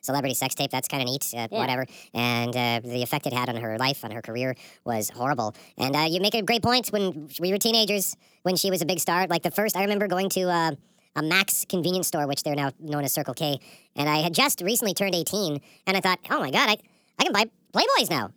celebrity sex tape. That's kind of neat, whatever. And uh, the effect it had on her life, on her career was horrible. And uh, you make a great point when we were teenagers, when she was a big star. Like the first, I remember going to uh, a Max convenience store, which they're now known as Circle K and i had just recently turned 18 and i thought oh my god i i can buy playboys now